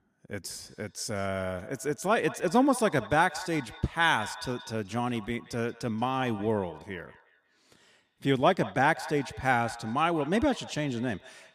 It's it's uh it's it's like it's it's almost like a backstage pass to, to Johnny Bean, to to my world here. If you'd like a backstage pass to my world, maybe I should change the name.